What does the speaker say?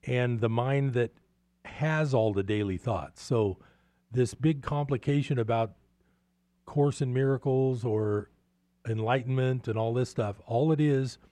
and the mind that has all the daily thoughts so this big complication about course and miracles or enlightenment and all this stuff all it is